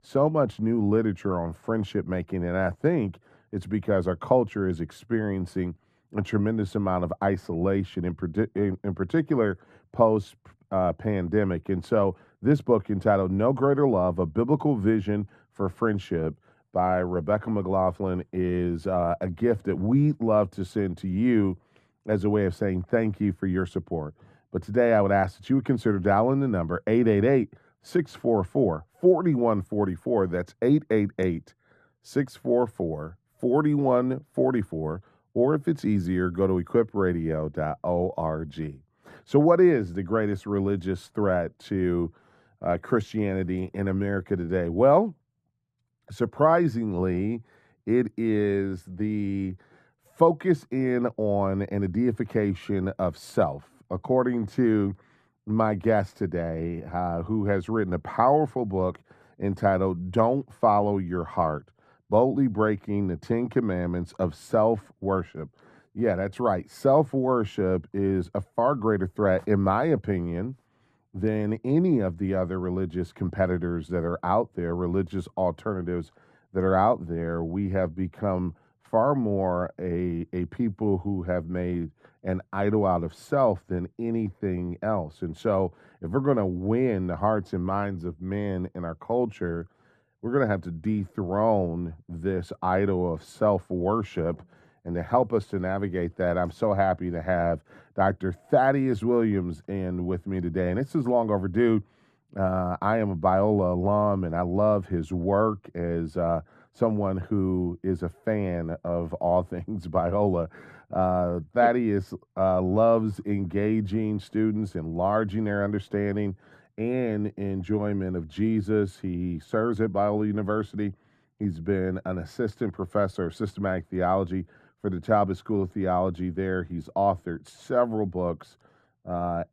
so much new literature on friendship making, and I think it's because our culture is experiencing a tremendous amount of isolation, in, perdi- in, in particular post uh, pandemic. And so, this book entitled No Greater Love A Biblical Vision for Friendship by Rebecca McLaughlin is uh, a gift that we love to send to you. As a way of saying thank you for your support. But today I would ask that you would consider dialing the number 888 644 4144. That's 888 644 4144. Or if it's easier, go to equipradio.org. So, what is the greatest religious threat to uh, Christianity in America today? Well, surprisingly, it is the. Focus in on an deification of self, according to my guest today, uh, who has written a powerful book entitled Don't Follow Your Heart Boldly Breaking the Ten Commandments of Self Worship. Yeah, that's right. Self worship is a far greater threat, in my opinion, than any of the other religious competitors that are out there, religious alternatives that are out there. We have become far more a a people who have made an idol out of self than anything else and so if we're going to win the hearts and minds of men in our culture we're going to have to dethrone this idol of self-worship and to help us to navigate that i'm so happy to have dr thaddeus williams in with me today and this is long overdue uh, I am a Biola alum and I love his work as uh, someone who is a fan of all things Biola. Uh, Thaddeus uh, loves engaging students, enlarging their understanding and enjoyment of Jesus. He serves at Biola University. He's been an assistant professor of systematic theology for the Talbot School of Theology there. He's authored several books. Uh,